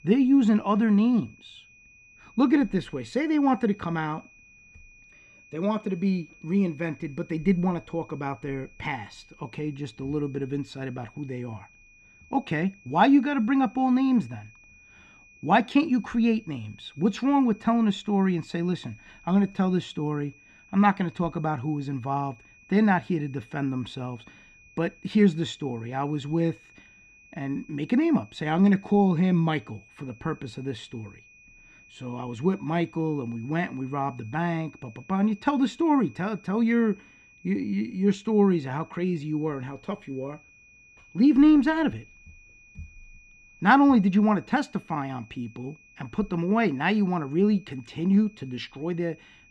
They're using other names. Look at it this way say they wanted to come out, they wanted to be reinvented, but they did want to talk about their past, okay? Just a little bit of insight about who they are. Okay, why you got to bring up all names then? Why can't you create names? What's wrong with telling a story and say, listen, I'm going to tell this story. I'm not going to talk about who was involved. They're not here to defend themselves. But here's the story. I was with, and make a name up. Say I'm going to call him Michael for the purpose of this story. So I was with Michael and we went and we robbed the bank. But, but, but, and you tell the story. Tell, tell your your your stories of how crazy you were and how tough you are. Leave names out of it not only did you want to testify on people and put them away now you want to really continue to destroy their,